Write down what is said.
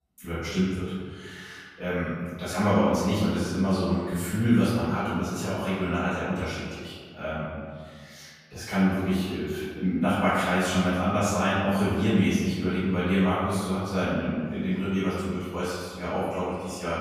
oder bestimmt wird. Ähm, das haben wir bei uns nicht und das ist immer so ein Gefühl, was man hat und das ist ja auch regional sehr unterschiedlich. Ähm, das kann wirklich im Nachbarkreis schon ganz anders sein, auch Reviermäßig. Überlegen wir bei dir, Markus. Du hattest ja in, in, in dem Revier, was du betreust, hast du ja auch, glaube ich, dieses Jahr